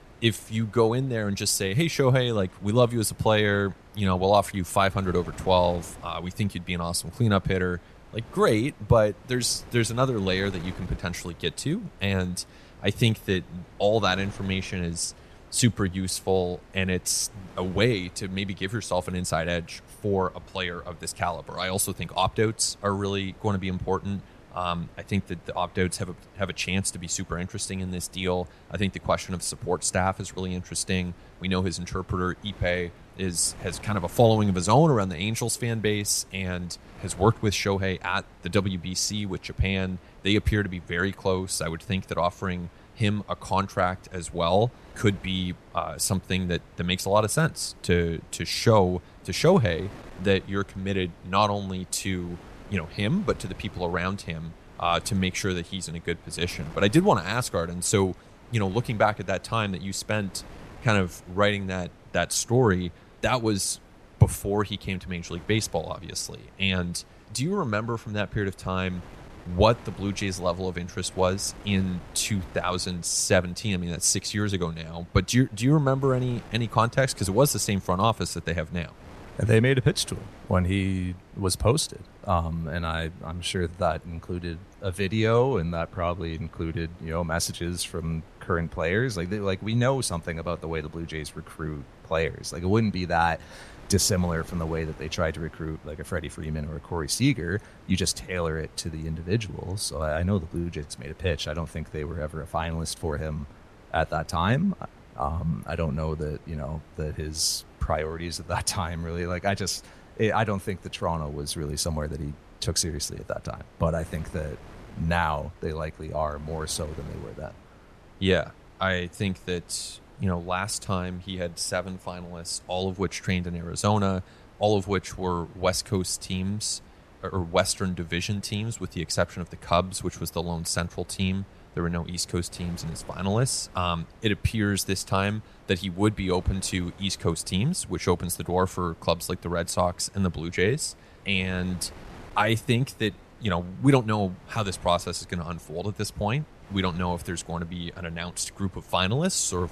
if you go in there and just say, Hey, Shohei, like, we love you as a player, you know, we'll offer you 500 over 12, uh, we think you'd be an awesome cleanup hitter. Like great, but there's there's another layer that you can potentially get to. And I think that all that information is super useful and it's a way to maybe give yourself an inside edge for a player of this caliber. I also think opt-outs are really gonna be important. Um, I think that the opt-outs have a have a chance to be super interesting in this deal. I think the question of support staff is really interesting. We know his interpreter, Epe, is has kind of a following of his own around the Angels fan base and has worked with Shohei at the WBC with Japan. They appear to be very close. I would think that offering him a contract as well could be uh, something that that makes a lot of sense to to show to Shohei that you're committed not only to you know him but to the people around him uh, to make sure that he's in a good position but i did want to ask arden so you know looking back at that time that you spent kind of writing that that story that was before he came to major league baseball obviously and do you remember from that period of time what the blue jays level of interest was in 2017 i mean that's six years ago now but do you do you remember any any context because it was the same front office that they have now and They made a pitch to him when he was posted, um and I—I'm sure that, that included a video, and that probably included, you know, messages from current players. Like, they, like we know something about the way the Blue Jays recruit players. Like, it wouldn't be that dissimilar from the way that they tried to recruit, like a Freddie Freeman or a Corey Seager. You just tailor it to the individual. So I, I know the Blue Jays made a pitch. I don't think they were ever a finalist for him at that time. I, um, I don't know that you know that his priorities at that time really like I just I don't think that Toronto was really somewhere that he took seriously at that time, but I think that now they likely are more so than they were then. Yeah, I think that you know last time he had seven finalists, all of which trained in Arizona, all of which were West Coast teams. Or Western division teams, with the exception of the Cubs, which was the lone central team. There were no East Coast teams in his finalists. Um, it appears this time that he would be open to East Coast teams, which opens the door for clubs like the Red Sox and the Blue Jays. And I think that, you know, we don't know how this process is going to unfold at this point. We don't know if there's going to be an announced group of finalists or